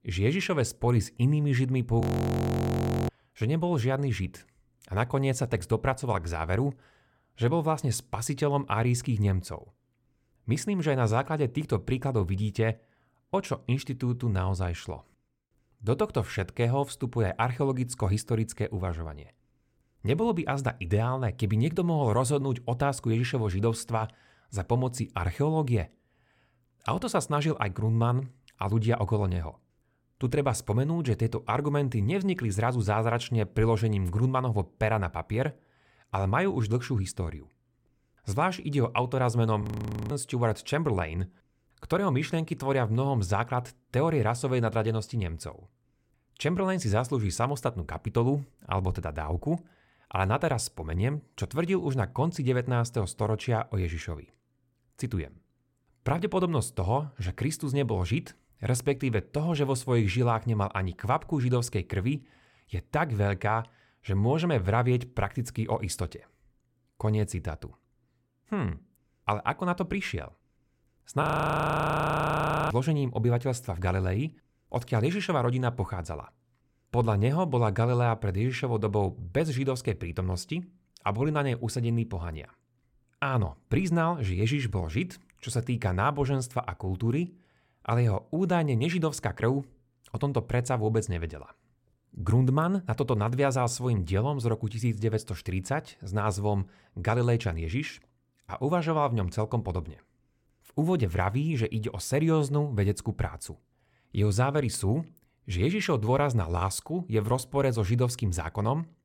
že Ježišové spory s inými Židmi poukazovali že nebol žiadny Žid. A nakoniec sa text dopracoval k záveru, že bol vlastne spasiteľom árijských Nemcov. Myslím, že aj na základe týchto príkladov vidíte, o čo inštitútu naozaj šlo. Do tohto všetkého vstupuje archeologicko-historické uvažovanie. Nebolo by azda ideálne, keby niekto mohol rozhodnúť otázku Ježišovo židovstva za pomoci archeológie? A o to sa snažil aj Grundmann a ľudia okolo neho. Tu treba spomenúť, že tieto argumenty nevznikli zrazu zázračne priložením Grundmannovo pera na papier, ale majú už dlhšiu históriu. Zvlášť ide o autora s menom Houston Stewart Chamberlain, ktorého myšlienky tvoria v mnohom základ teórie rasovej nadradenosti Nemcov. Chamberlain si zaslúži samostatnú kapitolu, alebo teda dávku, ale na teraz spomeniem, čo tvrdil už na konci 19. storočia o Ježišovi. Citujem. Pravdepodobnosť toho, že Kristus nebol Žid, respektíve toho, že vo svojich žilách nemal ani kvapku židovskej krvi, je tak veľká, že môžeme vravieť prakticky o istote. Koniec citátu. Hm, ale ako na to prišiel? Snažil zložením obyvateľstva v Galileji, odkiaľ Ježišova rodina pochádzala. Podľa neho bola Galilea pred Ježišovou dobou bez židovskej prítomnosti a boli na nej usadení pohania. Áno, priznal, že Ježiš bol žid, čo sa týka náboženstva a kultúry, ale jeho údajne nežidovská krv o tomto predsa vôbec nevedela. Grundman na toto nadviazal svojim dielom z roku 1940 s názvom Galilejčan Ježiš a uvažoval v ňom celkom podobne. V úvode vraví, že ide o serióznu vedeckú prácu. Jeho závery sú, že Ježišov dôraz na lásku je v rozpore so židovským zákonom,